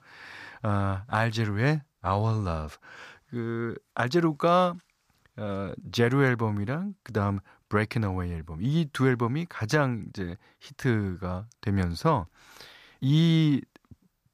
알제로의 Our Love. 그 알제로가 제루 앨범이랑 그다음 Breaking Away 앨범 이두 앨범이 가장 이제 히트가 되면서 이